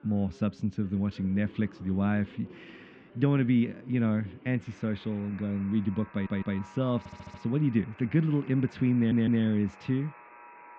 more substantive than watching netflix with your wife you, don't want to be, you know, antisocial and go and read your book by yourself. So what do you do? The good little in between there is to